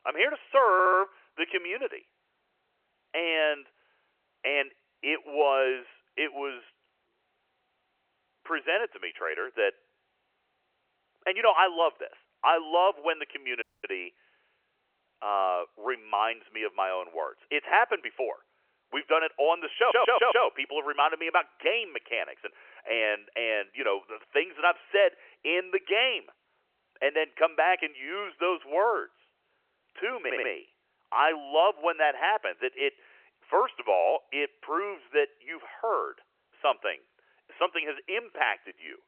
I'm here to serve the community, and, and it was it was presented to me, Trader. That, and you know, I love this. I love when the community uh, reminds me of my own words. It's happened before. We've done it on the show. People have reminded me about game mechanics and and and you know the things that I've said in the game, and then come back and use those words to me i love when that happens it, it first of all it proves that you've heard something something has impacted you